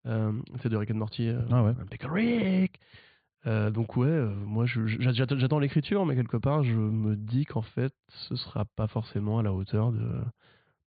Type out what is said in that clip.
Euh, c'est de Rick and Morty. Euh, ah ouais. un Pickle Rick euh, donc, ouais, euh, moi je, j'attends, j'attends l'écriture, mais quelque part je me dis qu'en fait ce sera pas forcément à la hauteur de,